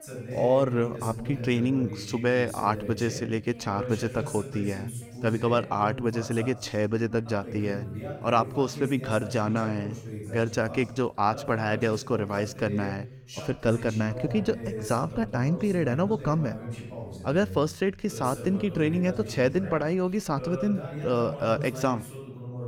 और आपकी ट्रेनिंग सुबह आठ बजे से ले कर बजे तक होती है कभी कभार आठ बजे से ले कर बजे तक जाती है और आपको उस पर भी घर जाना है घर जाके जो आज पढ़ाया गया उसको रिवाइज करना है और फिर कल करना है क्योंकि जो एग्ज़ाम का टाइम पीरियड है ना वो कम है अगर फर्स्ट एड की सात दिन की ट्रेनिंग है तो छः दिन पढ़ाई होगी सातवें दिन एग्जाम